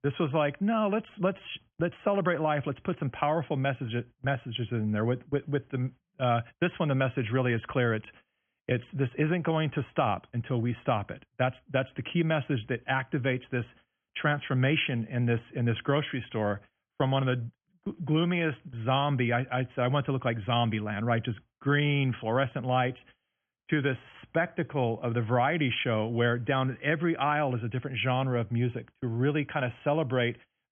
This was like, no, let's let's let's celebrate life. Let's put some powerful message, messages in there. with with, with the uh, This one, the message really is clear. It's it's this isn't going to stop until we stop it. That's that's the key message that activates this transformation in this in this grocery store from one of the gloomiest zombie I I'd say I want it to look like Zombie Land, right? Just green fluorescent lights to this spectacle of the variety show where down every aisle is a different genre of music to really kind of celebrate